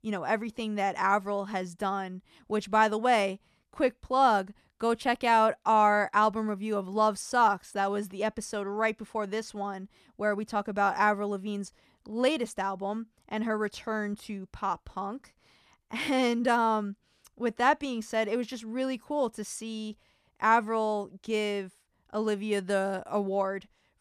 you know everything that avril has done which by the way quick plug Go check out our album review of Love Sucks. That was the episode right before this one, where we talk about Avril Lavigne's latest album and her return to pop punk. And um, with that being said, it was just really cool to see Avril give Olivia the award